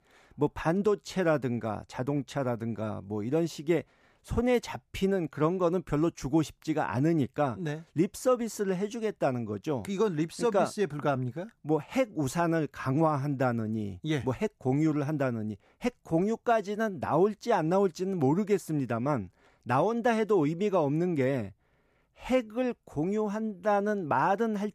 뭐 반도체라든가 자동차라든가 뭐 이런 식의 손에 잡히는 그런 거는 별로 주고 싶지가 않으니까 네. 립 서비스를 해주겠다는 거죠. 그 이건 립 서비스에 그러니까 불과합니까뭐핵 우산을 강화한다느니 예. 뭐핵 공유를 한다느니 핵 공유까지는 나올지 안 나올지는 모르겠습니다만 나온다 해도 의미가 없는 게. 핵을 공유한다는 말은